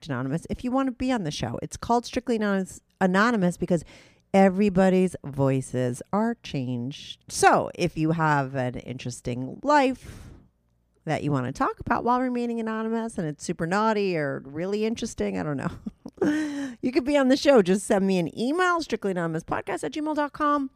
Anonymous if you want to be on the show. It's called Strictly Anonymous because everybody's voices are changed. So if you have an interesting life, that you want to talk about while remaining anonymous and it's super naughty or really interesting. I don't know. you could be on the show. Just send me an email strictlyanonymouspodcast at gmail.com.